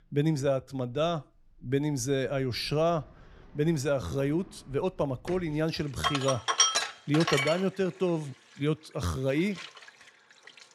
בין אם זה ההתמדה בין אם זה היושרה בין אם זה האחריות ועוד פעם הכל עניין של בחירה להיות אדם יותר טוב להיות אחראי